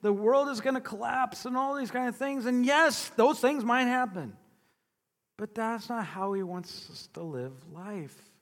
the world is gonna collapse and all these kind of things. And yes, those things might happen, but that's not how he wants us to live life.